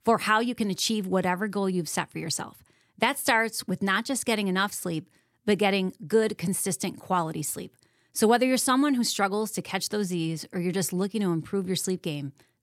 For how you can achieve whatever goal you've set for yourself. That starts with not just getting enough sleep, but getting good, consistent, quality sleep. So, whether you're someone who struggles to catch those Z's or you're just looking to improve your sleep game,